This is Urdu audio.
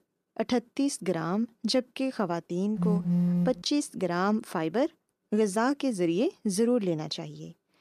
اٹھتیس گرام جبکہ خواتین کو پچیس گرام فائبر غذا کے ذریعے ضرور لینا چاہیے